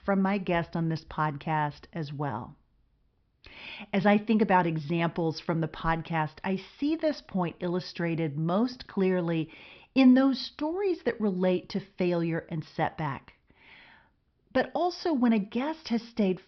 from my guest on this podcast as well. As I think about examples from the podcast, I see this point illustrated most clearly in those stories that relate to failure and setback. But also, when a guest has stayed